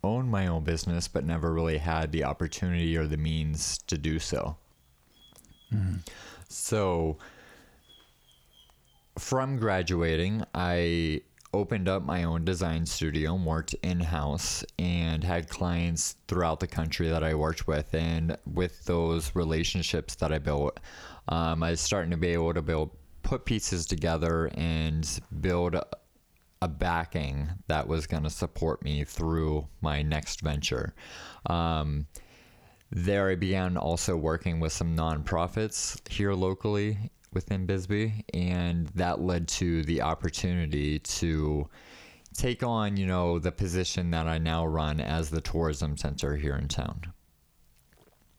own my own business but never really had the opportunity or the means to do so mm-hmm. so from graduating i opened up my own design studio and worked in-house and had clients throughout the country that i worked with and with those relationships that i built um, I was starting to be able to build, put pieces together, and build a backing that was going to support me through my next venture. Um, there, I began also working with some nonprofits here locally within Bisbee, and that led to the opportunity to take on, you know, the position that I now run as the tourism center here in town.